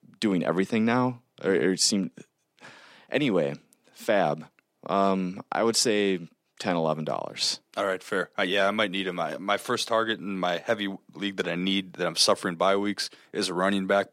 doing everything now or it seemed anyway fab um i would say 10, $11. All right, fair. Uh, yeah, I might need him. I, my first target in my heavy league that I need that I'm suffering by weeks is a running back,